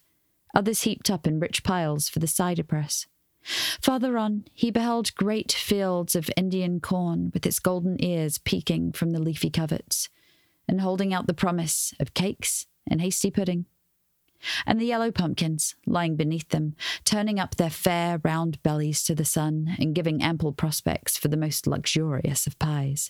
others heaped up in rich piles for the cider press. Farther on he beheld great fields of Indian corn with its golden ears peeking from the leafy coverts and holding out the promise of cakes and hasty pudding and the yellow pumpkins lying beneath them turning up their fair round bellies to the sun and giving ample prospects for the most luxurious of pies